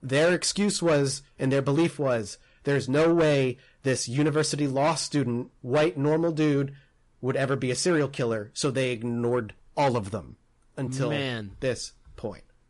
their excuse was, and their belief was, there's no way this university law student, white, normal dude, would ever be a serial killer. So they ignored all of them until Man. this.